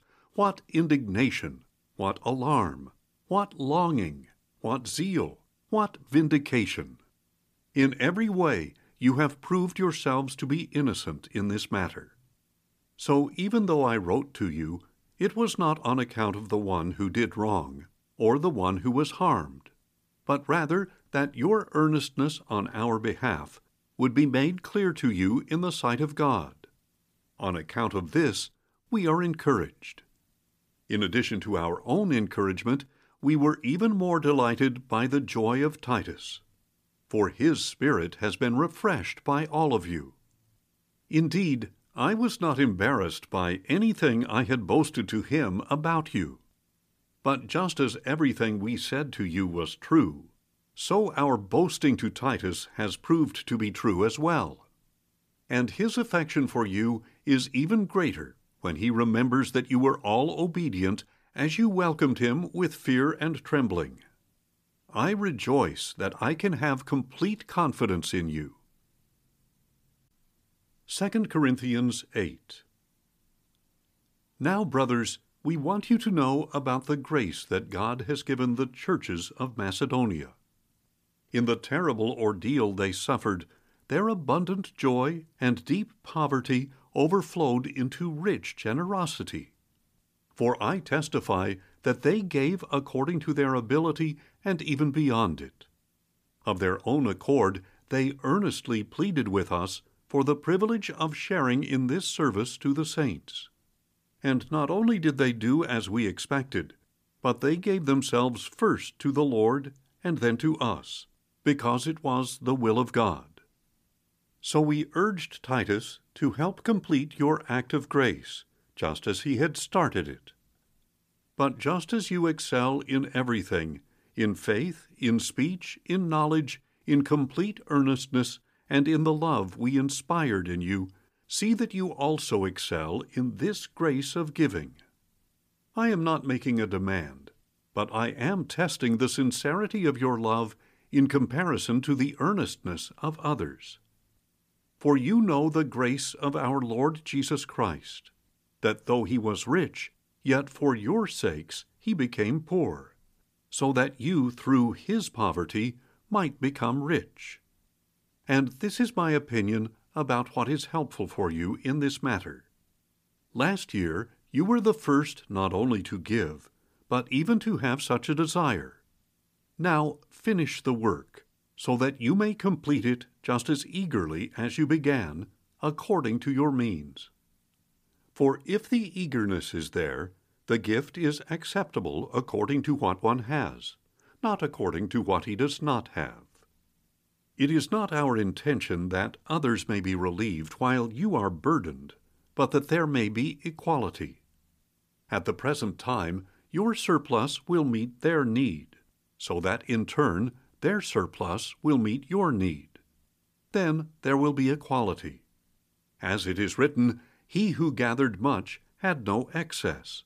what indignation what alarm what longing what zeal what vindication in every way. You have proved yourselves to be innocent in this matter. So, even though I wrote to you, it was not on account of the one who did wrong, or the one who was harmed, but rather that your earnestness on our behalf would be made clear to you in the sight of God. On account of this, we are encouraged. In addition to our own encouragement, we were even more delighted by the joy of Titus for his spirit has been refreshed by all of you. Indeed, I was not embarrassed by anything I had boasted to him about you. But just as everything we said to you was true, so our boasting to Titus has proved to be true as well. And his affection for you is even greater when he remembers that you were all obedient as you welcomed him with fear and trembling. I rejoice that I can have complete confidence in you. 2 Corinthians 8. Now, brothers, we want you to know about the grace that God has given the churches of Macedonia. In the terrible ordeal they suffered, their abundant joy and deep poverty overflowed into rich generosity. For I testify, that they gave according to their ability and even beyond it. Of their own accord, they earnestly pleaded with us for the privilege of sharing in this service to the saints. And not only did they do as we expected, but they gave themselves first to the Lord and then to us, because it was the will of God. So we urged Titus to help complete your act of grace just as he had started it. But just as you excel in everything, in faith, in speech, in knowledge, in complete earnestness, and in the love we inspired in you, see that you also excel in this grace of giving. I am not making a demand, but I am testing the sincerity of your love in comparison to the earnestness of others. For you know the grace of our Lord Jesus Christ, that though he was rich, Yet for your sakes he became poor, so that you through his poverty might become rich. And this is my opinion about what is helpful for you in this matter. Last year you were the first not only to give, but even to have such a desire. Now finish the work, so that you may complete it just as eagerly as you began, according to your means. For if the eagerness is there, the gift is acceptable according to what one has, not according to what he does not have. It is not our intention that others may be relieved while you are burdened, but that there may be equality. At the present time, your surplus will meet their need, so that in turn their surplus will meet your need. Then there will be equality. As it is written, He who gathered much had no excess.